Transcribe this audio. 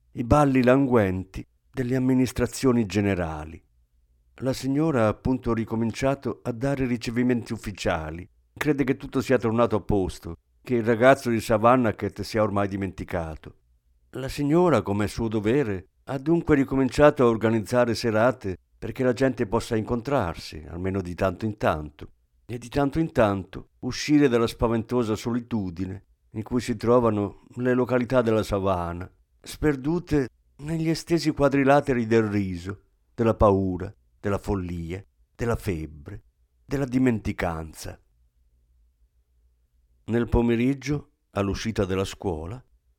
i balli languenti delle amministrazioni generali. La signora ha appunto ricominciato a dare ricevimenti ufficiali, Crede che tutto sia tornato a posto, che il ragazzo di Savannakhet sia ormai dimenticato. La signora, come è suo dovere, ha dunque ricominciato a organizzare serate perché la gente possa incontrarsi, almeno di tanto in tanto, e di tanto in tanto uscire dalla spaventosa solitudine in cui si trovano le località della savana, sperdute negli estesi quadrilateri del riso, della paura, della follia, della febbre, della dimenticanza nel pomeriggio, all'uscita della scuola,